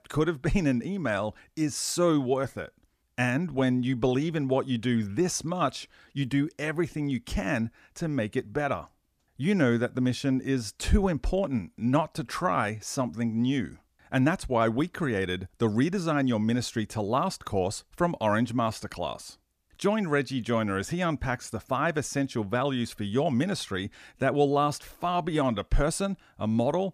could have been an email is so worth it. And when you believe in what you do this much, you do everything you can to make it better. You know that the mission is too important not to try something new. And that's why we created the Redesign Your Ministry to Last course from Orange Masterclass. Join Reggie Joyner as he unpacks the five essential values for your ministry that will last far beyond a person, a model,